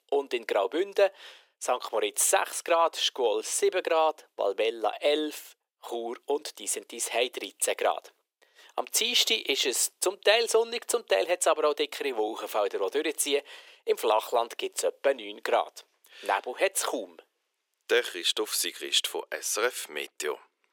und in Graubünden St. Moritz 6 Grad, Schuol 7 Grad, Valbella 11, Chur und Diesentishei die 13 Grad. Am 1. ist es zum Teil sonnig, zum Teil hat es aber auch dickere Wochenfall der Im Flachland gibt es etwa 9 Grad. Nebo es kaum. Der Christoph Sigrist von SRF Meteo.